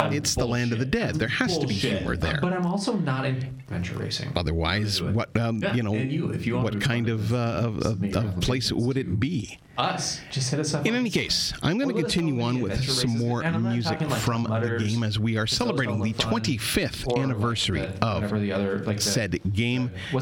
it's the land of the dead. There has to be humor there. Otherwise, what um, you know, what kind of, uh, of of place would it be? In any case, I'm going to continue on with some more music from the game as we are celebrating the 25th anniversary of said game,